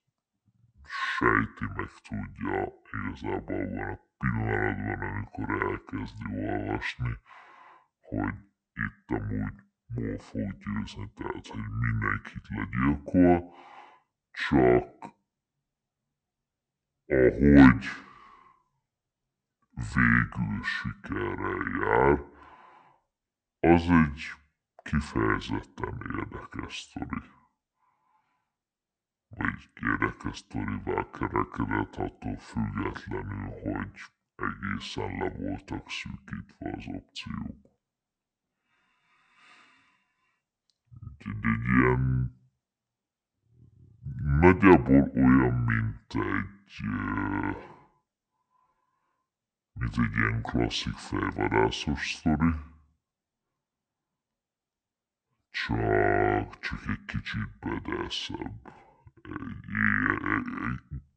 sejti meg tudja igazából abban a pillanatban, amikor elkezdi olvasni, hogy itt amúgy múl fog győzni, tehát hogy mindenkit legyilkol, csak ahogy végül sikerrel jár, az egy kifejezetten érdekes sztori vagy érdekes sztorival kerekedett, attól függetlenül, hogy egészen le voltak szűkítve az opciók. Úgyhogy egy ilyen nagyjából olyan, mint egy, mint egy ilyen klasszik fejvadászos sztori, csak, csak egy kicsit bedesebb, egy, egy, egy,